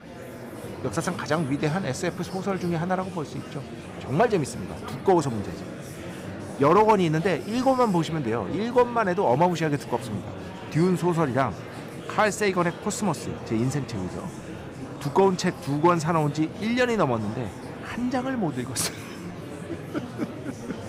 역사상 가장 위대한 SF 소설 중에 하나라고 볼수 있죠. 정말 재밌습니다. 두꺼워서 문제지. 여러 권이 있는데 일 권만 보시면 돼요. 일 권만 해도 어마무시하게 두껍습니다. 듀은 소설이랑 칼 세이건의 코스모스, 제 인생책이죠. 두꺼운 책두권 사놓은 지 1년이 넘었는데, 한 장을 못 읽었어요.